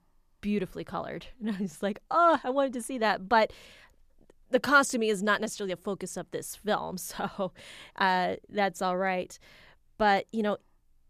beautifully colored. And I was like, oh, I wanted to see that. But the costuming is not necessarily a focus of this film, so uh, that's all right. But you know,